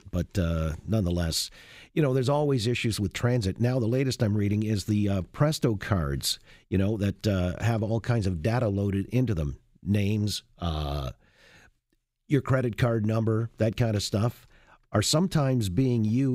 But uh, nonetheless, you know, there's always issues with transit. Now, the latest I'm reading is the uh, Presto cards, you know, that uh, have all kinds of data loaded into them names, uh, your credit card number, that kind of stuff. Are sometimes being